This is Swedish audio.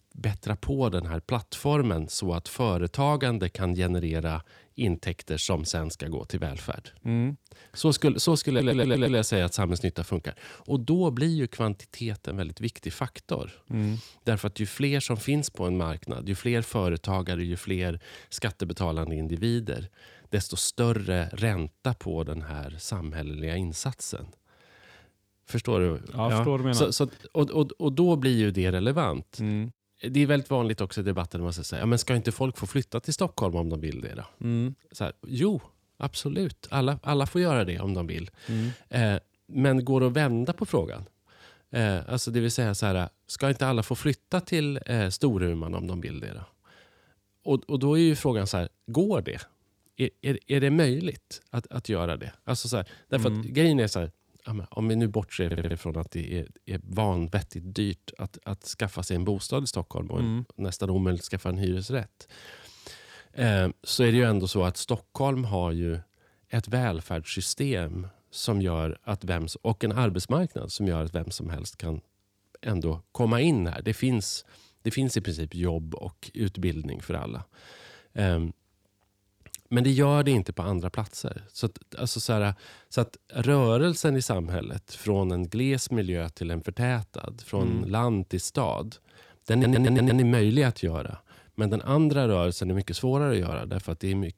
bättra på den här plattformen, så att företagande kan generera intäkter, som sen ska gå till välfärd. Mm. Så, skulle, så skulle jag säga att samhällsnytta funkar. Och Då blir ju kvantiteten en väldigt viktig faktor. Mm. Därför att ju fler som finns på en marknad, ju fler företagare, ju fler skattebetalande individer, desto större ränta på den här samhälleliga insatsen. Förstår du? Ja, jag förstår vad du menar. Och, och, och då blir ju det relevant. Mm. Det är väldigt vanligt också i debatten att man säger, här, men ska inte folk få flytta till Stockholm om de vill det? Då? Mm. Så här, jo, absolut. Alla, alla får göra det om de vill. Mm. Eh, men går det att vända på frågan? Eh, alltså det vill säga, så här, ska inte alla få flytta till eh, Storuman om de vill det? Då, och, och då är ju frågan, så här går det? Är, är, är det möjligt att, att göra det? Alltså så här, därför mm. att grejen är så här om vi nu bortser från att det är vanvettigt dyrt att, att skaffa sig en bostad i Stockholm och mm. nästan omöjligt skaffa en hyresrätt. Så är det ju ändå så att Stockholm har ju ett välfärdssystem som gör att vems, och en arbetsmarknad som gör att vem som helst kan ändå komma in här. Det finns, det finns i princip jobb och utbildning för alla. Men det gör det inte på andra platser. Så att, alltså så här, så att rörelsen i samhället, från en gles miljö till en förtätad. Från mm. land till stad. Den är möjlig att göra. Men den andra rörelsen är mycket svårare att göra. Därför att, det är